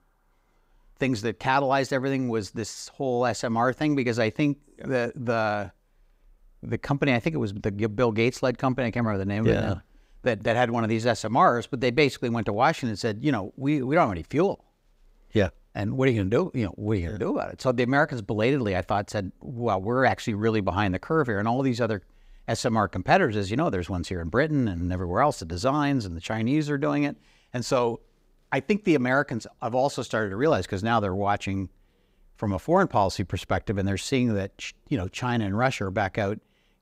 things that catalyzed everything was this whole SMR thing because I think yeah. the the. The company, I think it was the Bill Gates led company, I can't remember the name yeah. of it, now, that, that had one of these SMRs, but they basically went to Washington and said, you know, we, we don't have any fuel. Yeah. And what are you going to do? You know, what are you going to do about it? So the Americans belatedly, I thought, said, well, we're actually really behind the curve here. And all these other SMR competitors, as you know, there's ones here in Britain and everywhere else, the designs and the Chinese are doing it. And so I think the Americans have also started to realize, because now they're watching from a foreign policy perspective and they're seeing that, you know, China and Russia are back out.